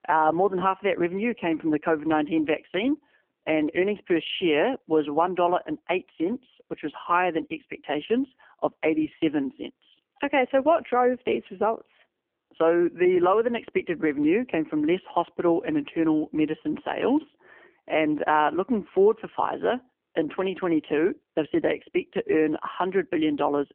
Uh, more than half of that revenue came from the COVID 19 vaccine. And earnings per share was $1.08, which was higher than expectations of $0.87. Okay, so what drove these results? So the lower than expected revenue came from less hospital and internal medicine sales. And uh, looking forward for Pfizer in 2022, they've said they expect to earn $100 billion